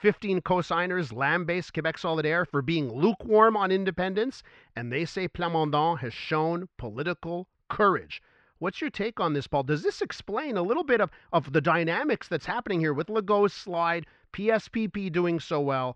co-signers, Lamb Base Quebec Solidaire for being lukewarm on independence, and they say Plamondon has shown political courage. What's your take on this, Paul? Does this explain a little bit of, of the dynamics that's happening here with Lego's slide, PSPP doing so well?